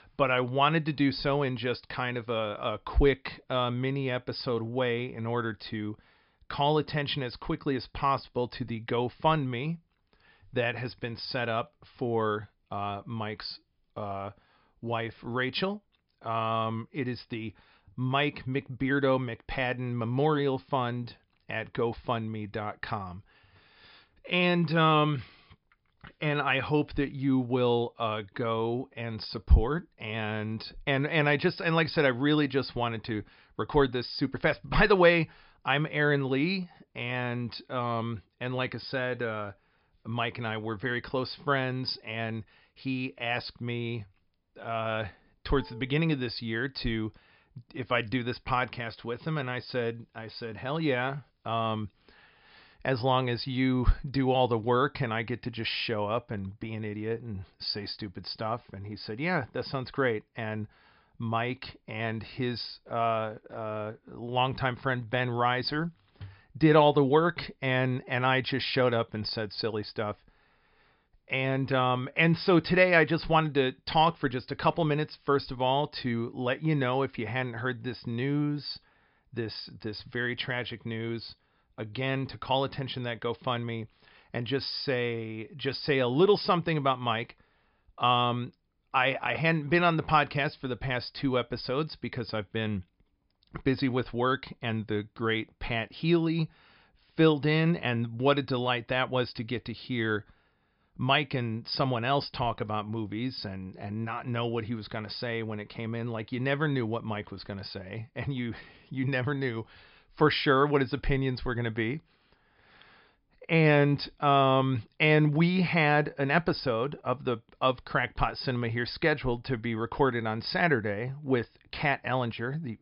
but I wanted to do so in just kind of a, a quick uh, mini episode way in order to call attention as quickly as possible to the GoFundMe that has been set up for uh, Mike's uh, wife Rachel. Um, it is the Mike McBeardo McPadden Memorial Fund at GoFundMe.com. And um, and i hope that you will uh go and support and and and i just and like i said i really just wanted to record this super fast by the way i'm aaron lee and um and like i said uh mike and i were very close friends and he asked me uh towards the beginning of this year to if i'd do this podcast with him and i said i said hell yeah um as long as you do all the work and I get to just show up and be an idiot and say stupid stuff, and he said, "Yeah, that sounds great." And Mike and his uh, uh, longtime friend Ben Reiser did all the work, and and I just showed up and said silly stuff. And um, and so today, I just wanted to talk for just a couple minutes. First of all, to let you know if you hadn't heard this news, this this very tragic news again to call attention that gofundme and just say just say a little something about mike um, i i hadn't been on the podcast for the past two episodes because i've been busy with work and the great pat healy filled in and what a delight that was to get to hear mike and someone else talk about movies and and not know what he was going to say when it came in like you never knew what mike was going to say and you you never knew for sure, what his opinions were going to be, and um, and we had an episode of the of Crackpot Cinema here scheduled to be recorded on Saturday with Cat Ellinger, the